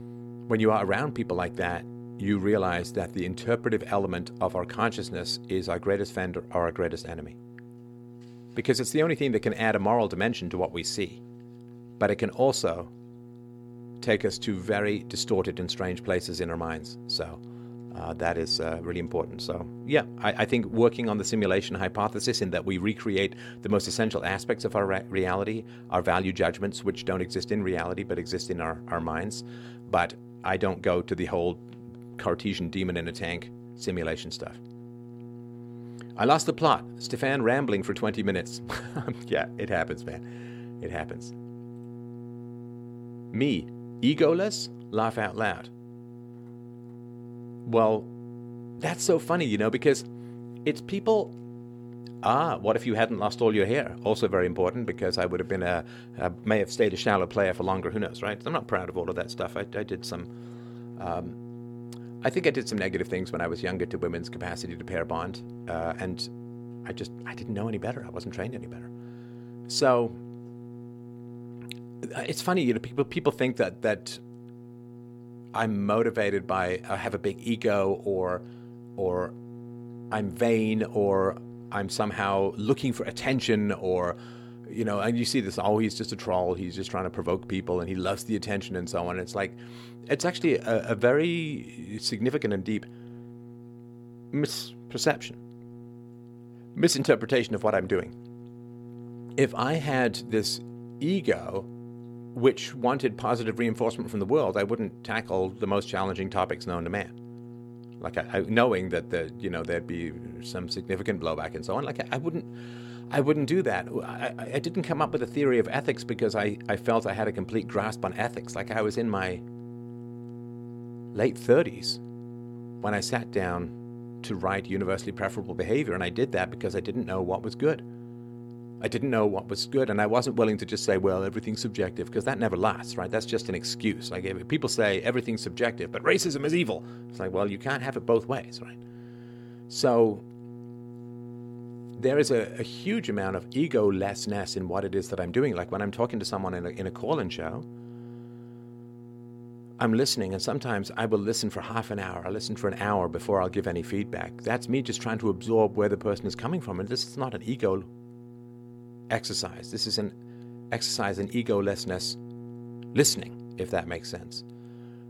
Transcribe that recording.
When you are around people like that, you realize that the interpretive element of our consciousness is our greatest fender or our greatest enemy. Because it's the only thing that can add a moral dimension to what we see, but it can also take us to very distorted and strange places in our minds. So, uh, that is uh, really important. So, yeah, I, I think working on the simulation hypothesis in that we recreate the most essential aspects of our re- reality, our value judgments, which don't exist in reality but exist in our, our minds. But I don't go to the whole Cartesian demon in a tank simulation stuff. I lost the plot. Stefan rambling for 20 minutes. yeah, it happens, man. It happens. Me, egoless, laugh out loud. Well, that's so funny, you know, because it's people. Ah, what if you hadn't lost all your hair? Also, very important, because I would have been a, a may have stayed a shallow player for longer. Who knows, right? I'm not proud of all of that stuff. I, I did some. Um, I think I did some negative things when I was younger to women's capacity to pair bond, uh, and I just I didn't know any better. I wasn't trained any better. So it's funny, you know. People people think that that. I'm motivated by I have a big ego or or I'm vain, or I'm somehow looking for attention, or you know, and you see this oh, he's just a troll, he's just trying to provoke people and he loves the attention and so on. it's like it's actually a, a very significant and deep misperception misinterpretation of what I'm doing. If I had this ego. Which wanted positive reinforcement from the world, I wouldn't tackle the most challenging topics known to man, like I, I, knowing that the, you know there'd be some significant blowback and so on, like I, I, wouldn't, I wouldn't do that. I, I didn't come up with a theory of ethics because I, I felt I had a complete grasp on ethics. Like I was in my late thirties when I sat down to write universally preferable behavior, and I did that because I didn't know what was good. I didn't know what was good, and I wasn't willing to just say, well, everything's subjective, because that never lasts, right? That's just an excuse. Like, if people say everything's subjective, but racism is evil. It's like, well, you can't have it both ways, right? So, there is a, a huge amount of egolessness in what it is that I'm doing. Like, when I'm talking to someone in a call in a call-in show, I'm listening, and sometimes I will listen for half an hour, I'll listen for an hour before I'll give any feedback. That's me just trying to absorb where the person is coming from, and this is not an ego exercise this is an exercise in egolessness listening if that makes sense